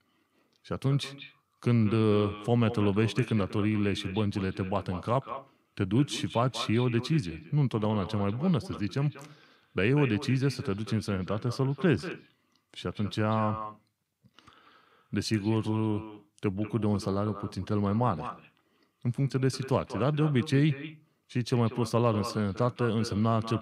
Și atunci, când foamea te lovește, când datoriile și băncile te bat în cap, te duci și faci și e o decizie. Nu întotdeauna cea mai bună, să zicem, dar e o decizie să te duci în sănătate să lucrezi. Și atunci, desigur, te bucuri de un salariu puțin cel mai mare, în funcție de situații. Dar, de obicei, și cel mai prost salariu în sănătate însemna cel